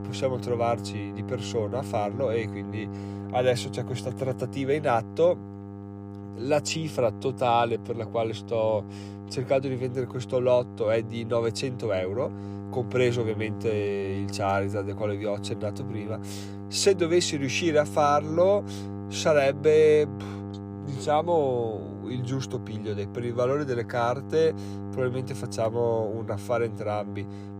possiamo trovarci di persona a farlo e quindi adesso c'è questa trattativa in atto la cifra totale per la quale sto cercando di vendere questo lotto è di 900 euro compreso ovviamente il charizard del quale vi ho accennato prima se dovessi riuscire a farlo sarebbe Diciamo il giusto piglio. Per il valore delle carte, probabilmente facciamo un affare entrambi.